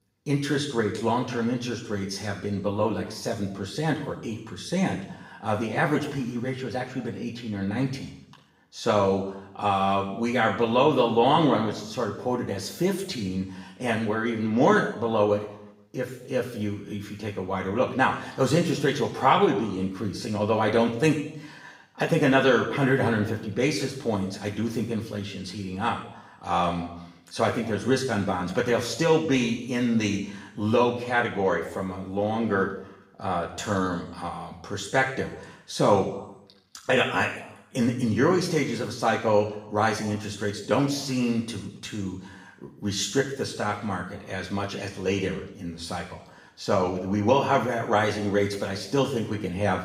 interest rates, long term interest rates, have been below like seven percent or eight uh, percent, the average P/E ratio has actually been eighteen or nineteen. So uh, we are below the long run, which is sort of quoted as fifteen, and we're even more below it if if you if you take a wider look. Now those interest rates will probably be increasing, although I don't think. I think another 100, 150 basis points. I do think inflation is heating up. Um, so I think there is risk on bonds, but they will still be in the low category from a longer uh, term uh, perspective. So I I, in the early stages of a cycle, rising interest rates don't seem to, to restrict the stock market as much as later in the cycle. So we will have rising rates, but I still think we can have.